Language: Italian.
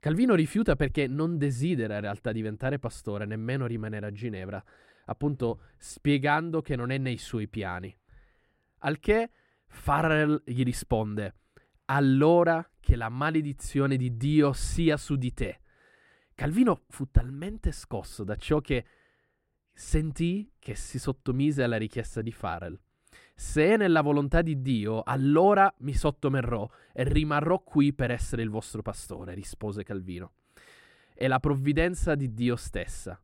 Calvino rifiuta perché non desidera in realtà diventare pastore, nemmeno rimanere a Ginevra, appunto spiegando che non è nei suoi piani. Al che Farrell gli risponde, allora che la maledizione di Dio sia su di te. Calvino fu talmente scosso da ciò che sentì che si sottomise alla richiesta di Farrell. Se è nella volontà di Dio, allora mi sottomerrò e rimarrò qui per essere il vostro pastore, rispose Calvino. È la provvidenza di Dio stessa